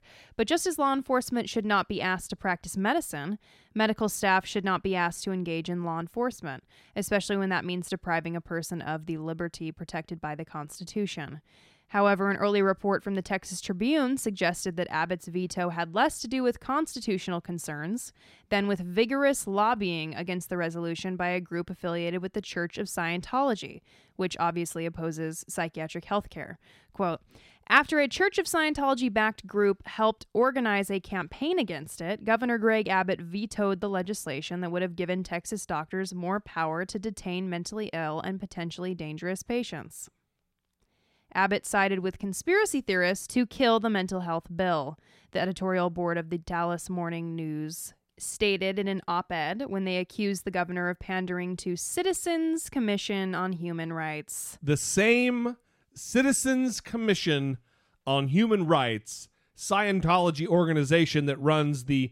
But just as law enforcement should not be asked to practice medicine, medical staff should not be asked to engage in law enforcement, especially when that means depriving a person of the liberty protected by the Constitution. However, an early report from the Texas Tribune suggested that Abbott's veto had less to do with constitutional concerns than with vigorous lobbying against the resolution by a group affiliated with the Church of Scientology, which obviously opposes psychiatric health care. After a Church of Scientology backed group helped organize a campaign against it, Governor Greg Abbott vetoed the legislation that would have given Texas doctors more power to detain mentally ill and potentially dangerous patients. Abbott sided with conspiracy theorists to kill the mental health bill, the editorial board of the Dallas Morning News stated in an op ed when they accused the governor of pandering to Citizens Commission on Human Rights. The same Citizens Commission on Human Rights, Scientology organization that runs the